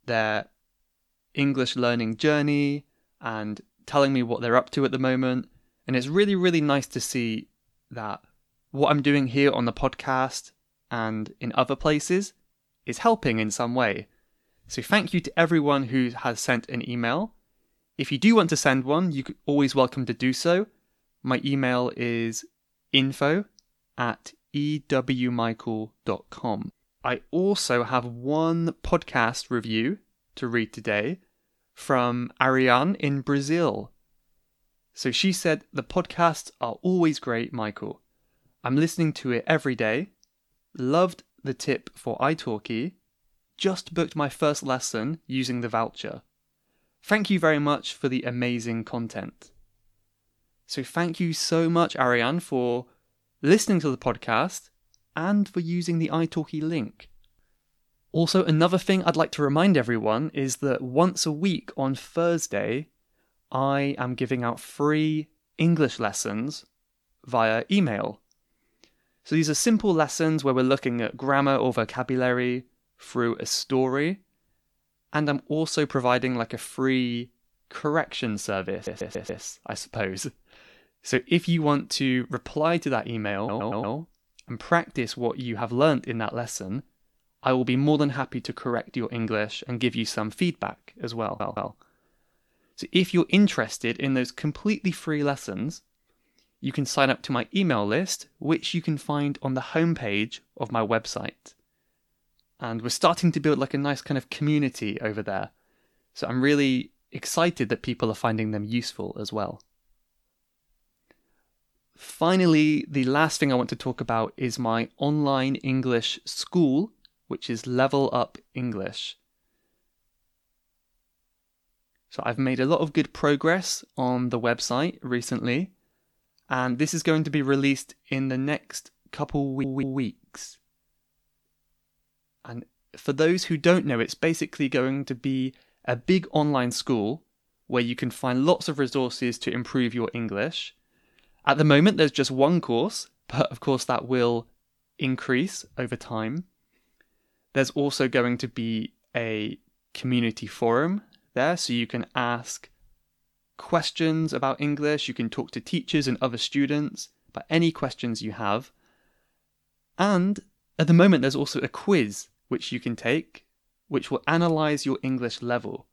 their. English learning journey and telling me what they're up to at the moment. And it's really, really nice to see that what I'm doing here on the podcast and in other places is helping in some way. So, thank you to everyone who has sent an email. If you do want to send one, you're always welcome to do so. My email is info at ewmichael.com. I also have one podcast review to read today from Ariane in Brazil so she said the podcasts are always great michael i'm listening to it every day loved the tip for italki just booked my first lesson using the voucher thank you very much for the amazing content so thank you so much ariane for listening to the podcast and for using the italki link also, another thing I'd like to remind everyone is that once a week on Thursday, I am giving out free English lessons via email. So these are simple lessons where we're looking at grammar or vocabulary through a story. And I'm also providing like a free correction service, I suppose. So if you want to reply to that email and practice what you have learnt in that lesson, I will be more than happy to correct your English and give you some feedback as well. So if you're interested in those completely free lessons, you can sign up to my email list which you can find on the homepage of my website. And we're starting to build like a nice kind of community over there. So I'm really excited that people are finding them useful as well. Finally, the last thing I want to talk about is my online English school. Which is Level Up English. So, I've made a lot of good progress on the website recently, and this is going to be released in the next couple weeks. And for those who don't know, it's basically going to be a big online school where you can find lots of resources to improve your English. At the moment, there's just one course, but of course, that will increase over time. There's also going to be a community forum there so you can ask questions about English. You can talk to teachers and other students about any questions you have. And at the moment, there's also a quiz which you can take, which will analyse your English level.